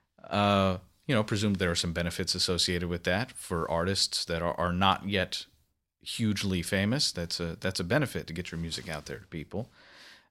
Mm. Uh, you know, presumed there are some benefits associated with that for artists that are, are not yet. Hugely famous. That's a that's a benefit to get your music out there to people.